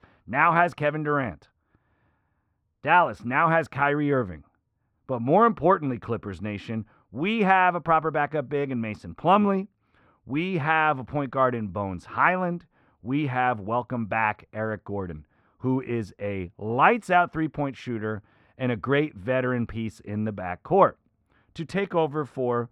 now has Kevin Durant. Dallas now has Kyrie Irving. But more importantly, Clippers Nation, we have a proper backup big in Mason Plumley. We have a point guard in Bones Highland. We have welcome back Eric Gordon, who is a lights out three point shooter and a great veteran piece in the backcourt. To take over for